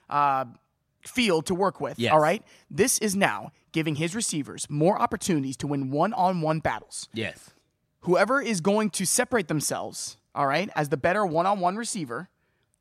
uh, field to work with. Yes. All right. This is now giving his receivers more opportunities to win one on one battles. Yes. Whoever is going to separate themselves, all right, as the better one on one receiver.